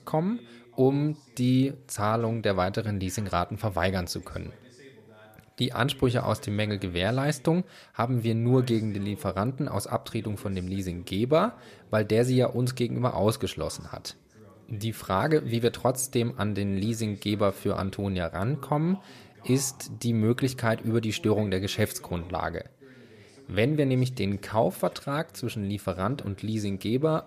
um die Zahlung der weiteren Leasingraten verweigern zu können. Die Ansprüche aus dem Mängelgewährleistung haben wir nur gegen den Lieferanten aus Abtretung von dem Leasinggeber, weil der sie ja uns gegenüber ausgeschlossen hat. Die Frage, wie wir trotzdem an den Leasinggeber für Antonia rankommen, ist die Möglichkeit über die Störung der Geschäftsgrundlage. Wenn wir nämlich den Kaufvertrag zwischen Lieferant und Leasinggeber